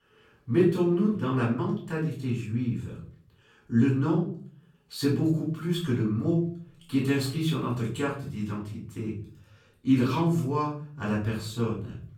mettons-nous dans la mentalité juive. Le nom, c'est beaucoup plus que le mot qui est inscrit sur notre carte d'identité. Il renvoie à la personne.